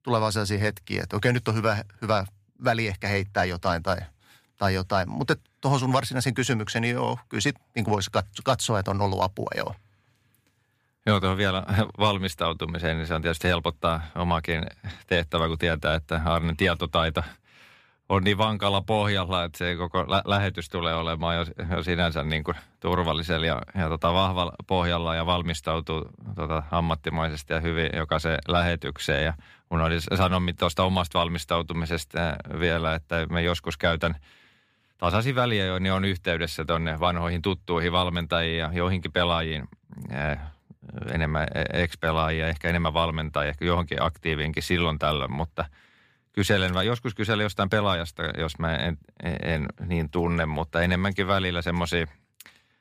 Tulevassa sellaisia hetkiä, että okei, nyt on hyvä, hyvä väli ehkä heittää jotain tai, tai jotain. Mutta tuohon sun varsinaiseen kysymykseen, niin kyllä niin voisi katsoa, että on ollut apua, joo. Joo, tuohon vielä valmistautumiseen, niin se on tietysti helpottaa omakin tehtävää, kun tietää, että Arne tietotaito, on niin vankalla pohjalla, että se koko lä- lähetys tulee olemaan jo, jo, sinänsä niin kuin turvallisella ja, ja tota vahvalla pohjalla ja valmistautuu tota ammattimaisesti ja hyvin joka se lähetykseen. Ja sanoa tuosta omasta valmistautumisesta vielä, että me joskus käytän tasaisin väliä, jo, niin on yhteydessä tuonne vanhoihin tuttuihin valmentajiin ja johonkin pelaajiin enemmän ex-pelaajia, ehkä enemmän valmentajia, johonkin aktiiviinkin silloin tällöin, mutta Kyselen, joskus kyselen jostain pelaajasta, jos mä en, en, en niin tunne, mutta enemmänkin välillä semmoisia,